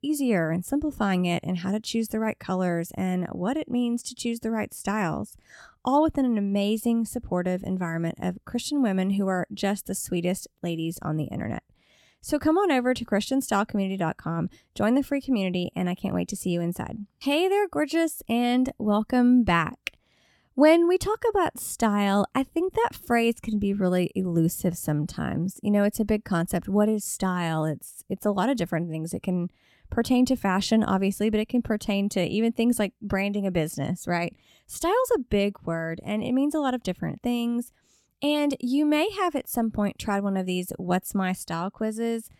easier and simplifying it and how to choose the right colors and what it means to choose the right styles, all within an amazing, supportive environment of Christian women who are just the sweetest ladies on the internet. So come on over to ChristianStyleCommunity.com, join the free community, and I can't wait to see you inside. Hey there, gorgeous, and welcome back. When we talk about style, I think that phrase can be really elusive sometimes. You know, it's a big concept. What is style? It's it's a lot of different things it can pertain to fashion obviously, but it can pertain to even things like branding a business, right? Style's a big word and it means a lot of different things and you may have at some point tried one of these what's my style quizzes